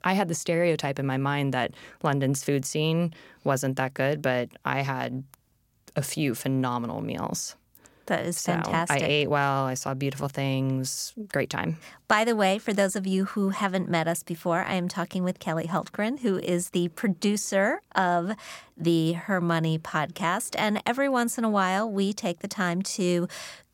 I had the stereotype in my mind that London's food scene wasn't that good, but I had a few phenomenal meals. That is so, fantastic. I ate well. I saw beautiful things. Great time. By the way, for those of you who haven't met us before, I am talking with Kelly Hultgren, who is the producer of the Her Money podcast, and every once in a while, we take the time to